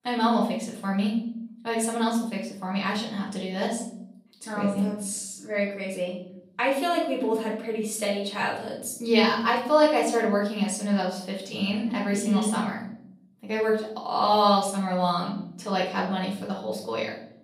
"My mom will fix it for me," or, like, someone else will fix it for me. I shouldn't have to do this. No, oh, that's very crazy. I feel like we both had pretty steady childhoods. Yeah, I feel like I started working as soon as I was fifteen every mm-hmm. single summer like I worked all summer long to like have money for the whole school year.